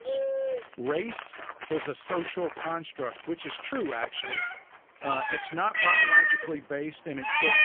race is a social construct, which is true, actually. Uh, it's not biologically based and